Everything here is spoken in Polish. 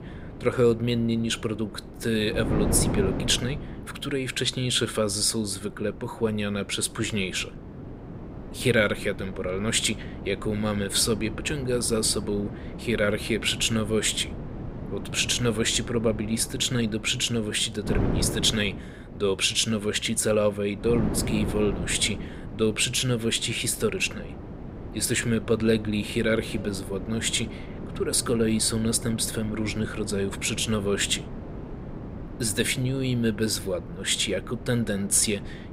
trochę odmiennie niż produkty ewolucji biologicznej, w której wcześniejsze fazy są zwykle pochłaniane przez późniejsze. Hierarchia temporalności, jaką mamy w sobie, pociąga za sobą hierarchię przyczynowości. Od przyczynowości probabilistycznej do przyczynowości deterministycznej, do przyczynowości celowej do ludzkiej wolności, do przyczynowości historycznej. Jesteśmy podlegli hierarchii bezwładności, które z kolei są następstwem różnych rodzajów przyczynowości. Zdefiniujmy bezwładność jako tendencję